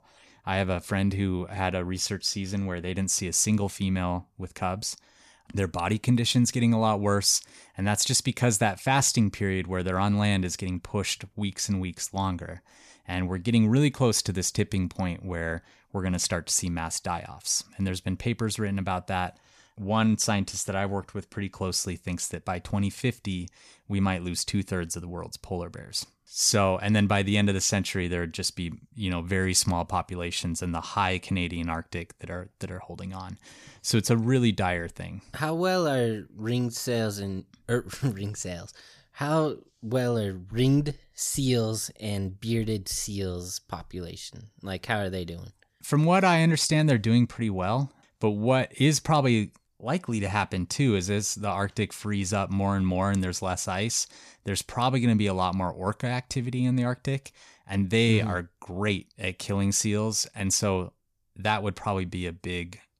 I have a friend who had a research season where they didn't see a single female with cubs. Their body condition's getting a lot worse, and that's just because that fasting period where they're on land is getting pushed weeks and weeks longer. And we're getting really close to this tipping point where we're going to start to see mass die-offs, and there's been papers written about that. One scientist that I worked with pretty closely thinks that by 2050 we might lose two thirds of the world's polar bears. So, and then by the end of the century, there would just be you know very small populations in the high Canadian Arctic that are that are holding on. So it's a really dire thing. How well are ringed seals and er, ring sails? How well are ringed seals and bearded seals population? Like how are they doing? From what I understand, they're doing pretty well. But what is probably likely to happen too is as the arctic frees up more and more and there's less ice there's probably going to be a lot more orca activity in the arctic and they mm. are great at killing seals and so that would probably be a big